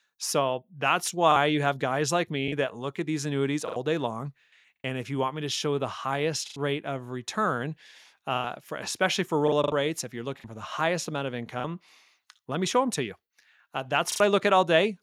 so that's why you have guys like me that look at these annuities all day long and if you want me to show the highest rate of return uh, for, especially for roll-up rates if you're looking for the highest amount of income let me show them to you uh, that's what i look at all day